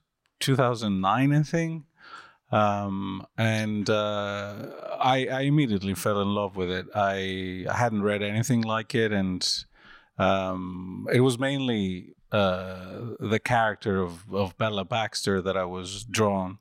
i think um, and uh, I, I immediately fell in love with it i, I hadn't read anything like it and um, it was mainly uh, the character of, of bella baxter that i was drawn